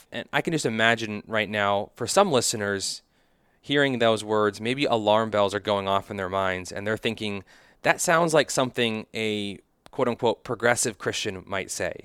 And I can just imagine right now, for some listeners hearing those words, maybe alarm bells are going off in their minds and they're thinking, that sounds like something a quote unquote progressive Christian might say,